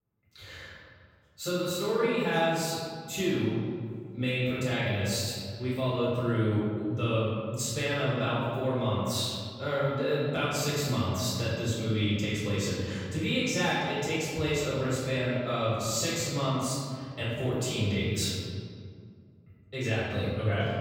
So the story has two main protagonists we followed through the span of about four months, or about six months that this movie takes place in. To be exact, it takes place over a span of six months and 14 days. Exactly. Okay.